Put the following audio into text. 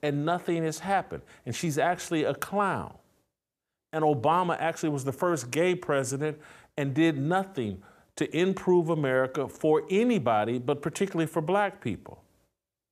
and nothing has happened. and she's actually a clown. and obama actually was the first gay president and did nothing. To improve America for anybody, but particularly for black people.